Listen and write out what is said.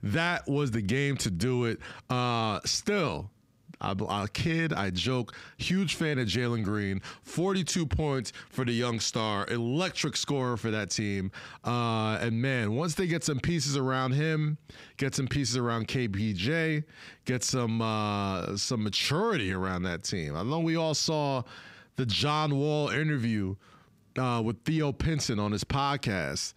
that was the game to do it. Uh, still, I, I kid, i joke, huge fan of jalen green. 42 points for the young star, electric scorer for that team. Uh, and man, once they get some pieces around him, get some pieces around KBJ, get some uh, some maturity around that team. I know we all saw the John Wall interview uh, with Theo Pinson on his podcast.